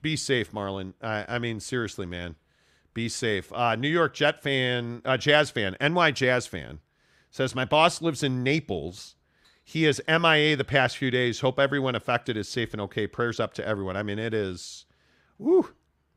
be safe, Marlon. I, I mean, seriously, man, be safe. Uh, New York Jet fan, uh, Jazz fan, NY Jazz fan says, my boss lives in Naples. He is MIA the past few days. Hope everyone affected is safe and okay. Prayers up to everyone. I mean, it is, ooh.